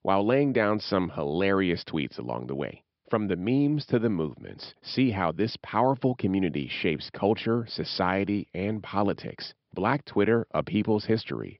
while laying down some hilarious tweets along the way. From the memes to the movements, see how this powerful community shapes culture, society, and politics. Black Twitter, A People's History,